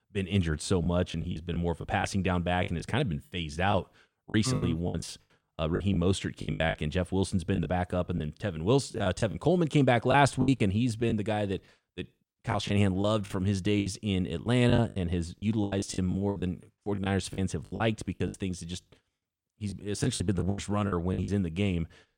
been injured so much and he's been more of a passing down back and has kind of been phased out recently mm-hmm. once uh, raheem mostert came back and jeff wilson's been the backup and then Tevin wilson, uh, Tevin coleman came back last week and he's been the guy that Kyle Shanahan loved from his days in Atlanta and has utilized him more than 49ers fans have liked because things just he's essentially been the worst runner when he's in the game.